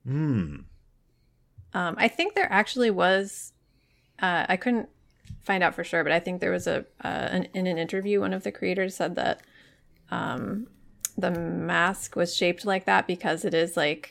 Mm. Um, I think there actually was. Uh, I couldn't find out for sure, but I think there was a uh, an, in an interview. One of the creators said that um, the mask was shaped like that because it is like